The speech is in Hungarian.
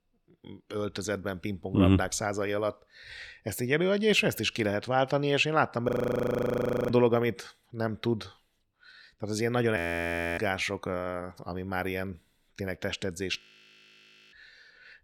öltözetben pingpong uh-huh. százai alatt ezt egy előadja, és ezt is ki lehet váltani, és én láttam belőle dolog, amit nem tud, tehát az ilyen nagyon mozgások, ami már ilyen tényleg testedzésnek